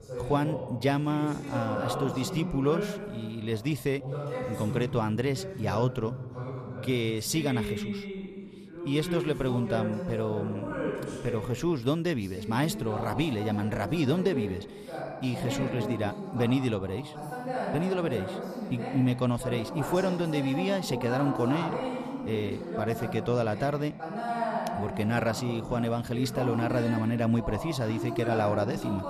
Juan llama a estos discípulos y les dice, en concreto a Andrés y a otro, que sigan a Jesús. Y estos le preguntan, pero, pero Jesús, ¿dónde vives? Maestro, rabí, le llaman, rabí, ¿dónde vives? Y Jesús les dirá, venid y lo veréis, venid y lo veréis, y me conoceréis. Y fueron donde vivía y se quedaron con él, eh, parece que toda la tarde. Porque narra así Juan Evangelista, lo narra de una manera muy precisa, dice que era la hora décima,